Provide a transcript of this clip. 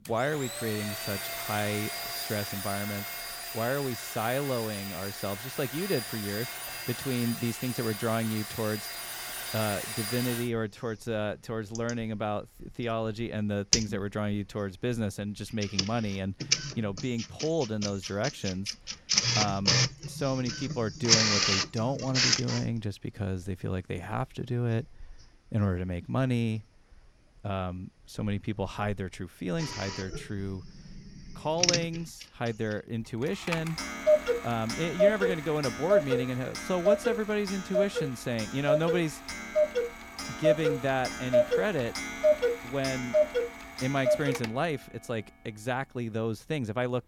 Why are we creating such high stress environments? Why are we siloing ourselves, just like you did for years, between these things that were drawing you towards uh, divinity or towards uh, towards learning about theology and the things that were drawing you towards business and just making money and you know being pulled in those directions. Um so many people are doing what they don't want to be doing just because they feel like they have to do it in order to make money. Um so many people hide their true feelings, hide their true callings, hide their intuition. Um it, you're never going to go in a board meeting and have, so what's everybody's intuition saying? You know, nobody's giving that any credit when in my experience in life, it's like exactly those things. If I look